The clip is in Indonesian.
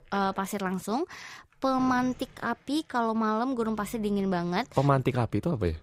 pasir langsung. Pemantik api kalau malam gurun pasir dingin banget. Pemantik api itu apa ya?